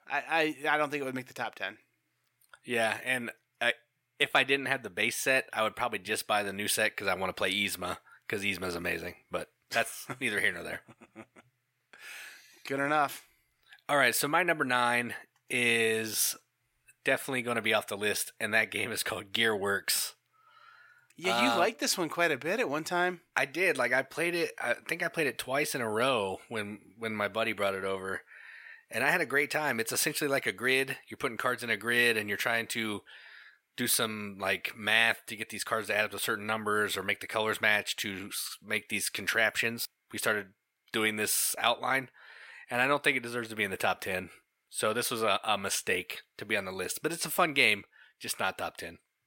I, I I don't think it would make the top ten. Yeah, and I, if I didn't have the base set, I would probably just buy the new set because I want to play Yzma because is amazing. But that's neither here nor there good enough all right so my number 9 is definitely going to be off the list and that game is called gearworks yeah you uh, liked this one quite a bit at one time i did like i played it i think i played it twice in a row when when my buddy brought it over and i had a great time it's essentially like a grid you're putting cards in a grid and you're trying to do some like math to get these cards to add up to certain numbers or make the colors match to s- make these contraptions. We started doing this outline and I don't think it deserves to be in the top 10. So this was a-, a mistake to be on the list, but it's a fun game, just not top 10.